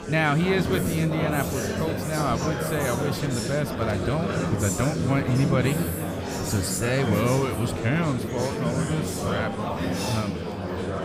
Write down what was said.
Now he is with the Indianapolis Colts now. I would say I wish him the best, but I don't because I don't want anybody to say, well, it was Cam's fault and all of this crap. Um,